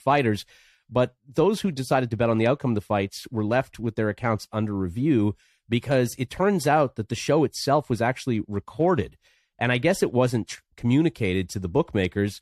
fighters. But those who decided to bet on the outcome of the fights were left with their accounts under review because it turns out that the show itself was actually recorded. And I guess it wasn't tr- communicated to the bookmakers